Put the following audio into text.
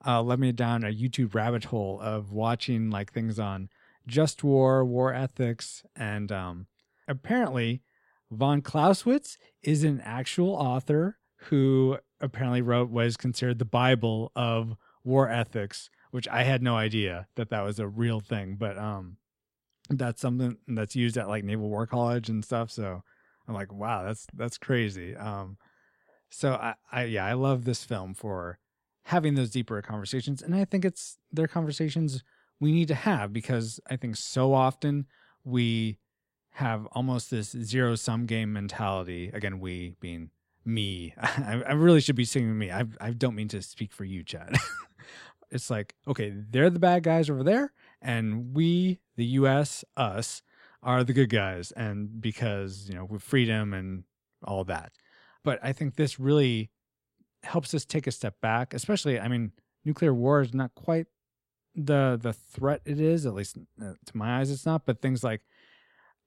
uh, led me down a youtube rabbit hole of watching like things on just war war ethics and um apparently von klauswitz is an actual author who apparently wrote what is considered the bible of war ethics which i had no idea that that was a real thing but um that's something that's used at like naval war college and stuff so i'm like wow that's that's crazy um so i i yeah i love this film for having those deeper conversations and i think it's their conversations we need to have because i think so often we have almost this zero sum game mentality again we being me i, I really should be singing me I, I don't mean to speak for you chad it's like okay they're the bad guys over there and we, the u s us are the good guys, and because you know with freedom and all that, but I think this really helps us take a step back, especially I mean nuclear war is not quite the the threat it is at least to my eyes, it's not, but things like